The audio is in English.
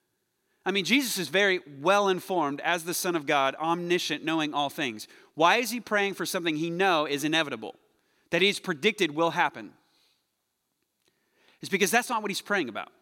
I mean, Jesus is very well informed as the Son of God, omniscient, knowing all things. Why is he praying for something he know is inevitable, that he's predicted will happen? It's because that's not what he's praying about.